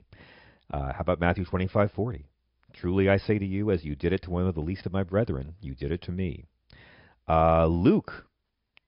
Uh, how about Matthew twenty-five forty? Truly, I say to you, as you did it to one of the least of my brethren, you did it to me. Uh, Luke